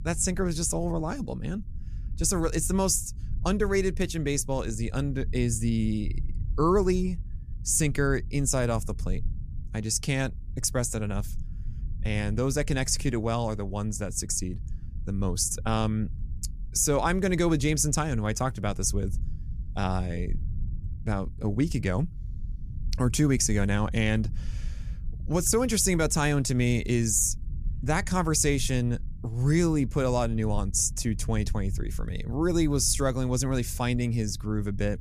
that sinker was just all reliable man just a re- it's the most underrated pitch in baseball is the under is the early sinker inside off the plate i just can't express that enough and those that can execute it well are the ones that succeed the most. Um, so I'm going to go with Jameson Tyone, who I talked about this with uh, about a week ago or two weeks ago now. And what's so interesting about Tyone to me is that conversation really put a lot of nuance to 2023 for me. It really was struggling, wasn't really finding his groove a bit.